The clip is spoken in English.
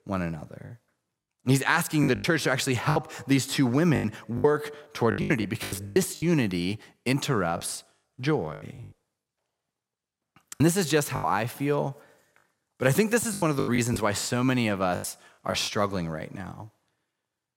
one another. He's asking the church to actually help these two women work toward unity because disunity interrupts joy. And this is just how I feel. But I think this is one of the reasons why so many of us are struggling right now.